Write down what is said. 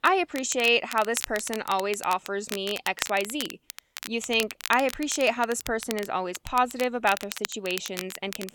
I appreciate how this person always offers me XYZ, you think, I appreciate how this person is always positive about their situations and can